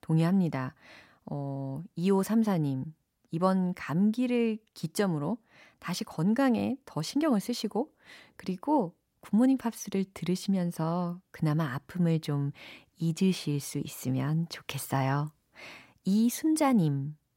동의합니다. 어, 2534님, 이번 감기를 기점으로 다시 건강에 더 신경을 쓰시고, 그리고 굿모닝 팝스를 들으시면서 그나마 아픔을 좀 잊으실 수 있으면 좋겠어요 이순자님